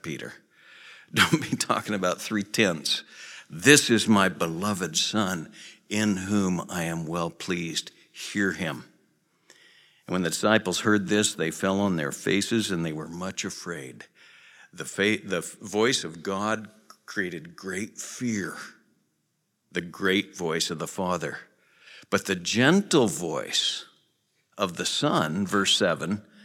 peter don't be talking about three tenths this is my beloved son in whom i am well pleased hear him and when the disciples heard this they fell on their faces and they were much afraid the, fa- the voice of god Created great fear, the great voice of the Father. But the gentle voice of the Son, verse seven,